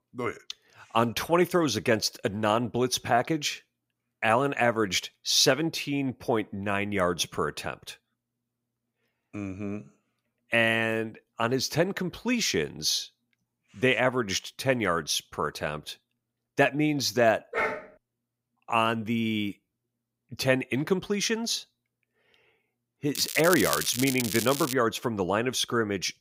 Go ahead. On 20 throws against a non-blitz package, Allen averaged 17.9 yards per attempt. Mhm. And on his 10 completions, they averaged 10 yards per attempt. That means that on the 10 incompletions, His air yards, meaning the number of yards from the line of scrimmage